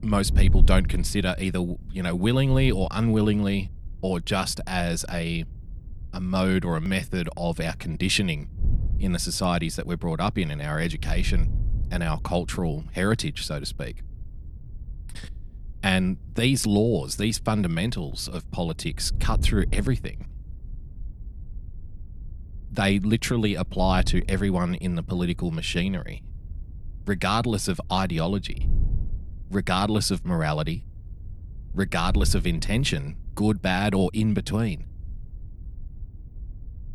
most people don't consider either you know willingly or unwillingly or just as a a mode or a method of our conditioning in the societies that we're brought up in, in our education and our cultural heritage, so to speak. And these laws, these fundamentals of politics cut through everything. They literally apply to everyone in the political machinery, regardless of ideology, regardless of morality, regardless of intention, good, bad, or in between.